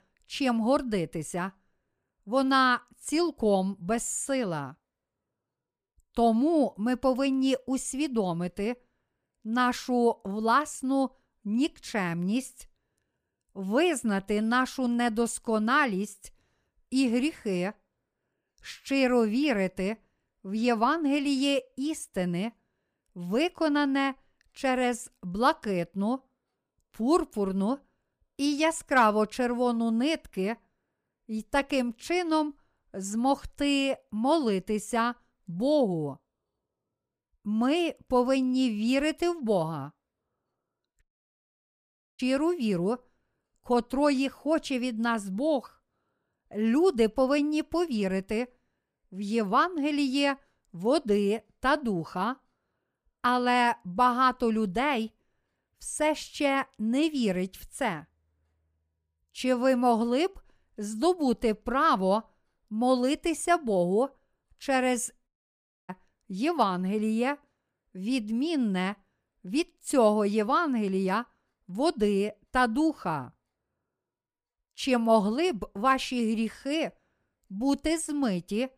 чим гордитися, вона цілком безсила. Тому ми повинні усвідомити. Нашу власну нікчемність, визнати нашу недосконалість і гріхи, щиро вірити в Євангеліє істини, виконане через блакитну, пурпурну і яскраво червону нитки, і таким чином змогти молитися Богу. Ми повинні вірити в Бога, щиру віру, котрої хоче від нас Бог. Люди повинні повірити в Євангелії, води та духа, але багато людей все ще не вірить в це. Чи ви могли б здобути право молитися Богу через Євангеліє відмінне від цього Євангелія води та духа. Чи могли б ваші гріхи бути змиті,